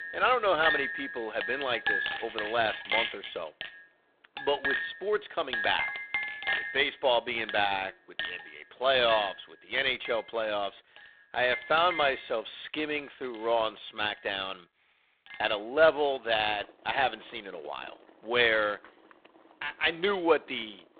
and I don't know how many people have been like this over the last month or so, but with sports coming back, with baseball being back, with the NBA playoffs, with the NHL playoffs, I have found myself skimming through Raw and SmackDown. At a level that I haven't seen in a while, where I knew what the